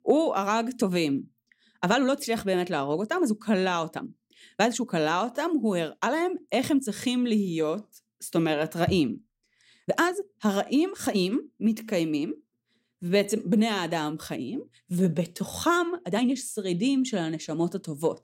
הוא הרג טובים, אבל הוא לא הצליח באמת להרוג אותם, אז הוא כלא אותם. ואז כשהוא כלא אותם, הוא הראה להם איך הם צריכים להיות, זאת אומרת, רעים. ואז הרעים חיים, מתקיימים, ובעצם בני האדם חיים, ובתוכם עדיין יש שרידים של הנשמות